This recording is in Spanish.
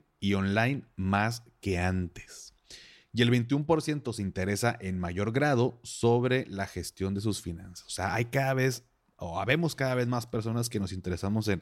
y online más que antes. Y el 21% se interesa en mayor grado sobre la gestión de sus finanzas. O sea, hay cada vez, o vemos cada vez más personas que nos interesamos en,